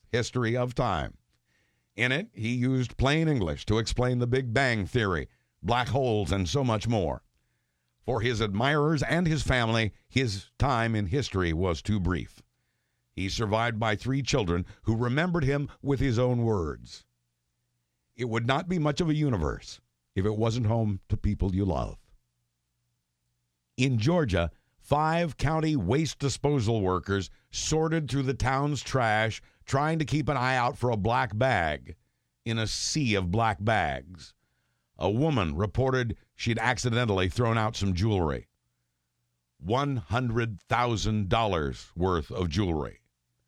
History of Time. In it, he used plain English to explain the Big Bang Theory, black holes, and so much more. For his admirers and his family, his time in history was too brief. He survived by three children who remembered him with his own words. It would not be much of a universe if it wasn't home to people you love. In Georgia, five county waste disposal workers sorted through the town's trash trying to keep an eye out for a black bag in a sea of black bags. A woman reported she'd accidentally thrown out some jewelry $100,000 worth of jewelry.